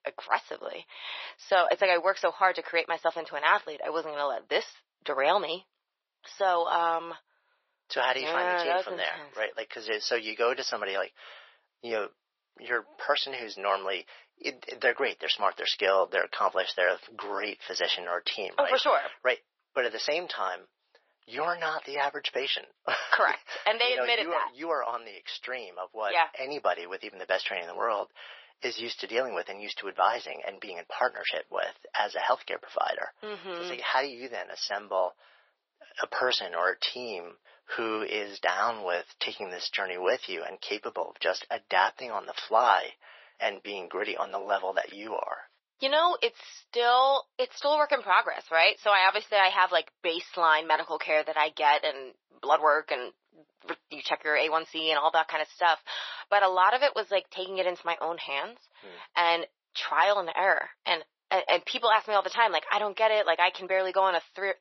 aggressively. So it's like I worked so hard to create myself into an athlete. I wasn't gonna let this derail me. So, um. So how do you yeah, find the team from intense. there, right? Like, because so you go to somebody like you know your person who's normally it, they're great, they're smart, they're skilled, they're accomplished, they're a great physician or team, right? Oh, for sure, right. But at the same time. You're not the average patient. Correct. And they you admitted know, you that. Are, you are on the extreme of what yeah. anybody with even the best training in the world is used to dealing with and used to advising and being in partnership with as a healthcare provider. Mm-hmm. So it's like how do you then assemble a person or a team who is down with taking this journey with you and capable of just adapting on the fly and being gritty on the level that you are? You know, it's still it's still a work in progress, right? So I obviously I have like baseline medical care that I get and blood work, and you check your A one C and all that kind of stuff. But a lot of it was like taking it into my own hands mm. and trial and error. And and people ask me all the time, like I don't get it. Like I can barely go on a